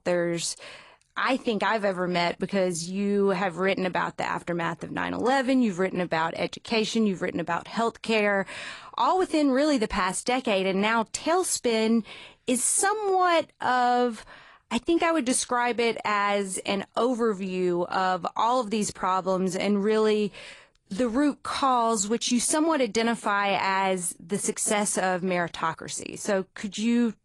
I think I've ever met because you have written about the aftermath of 9 11. You've written about education. You've written about healthcare, all within really the past decade. And now Tailspin is somewhat of i think i would describe it as an overview of all of these problems and really the root cause which you somewhat identify as the success of meritocracy so could you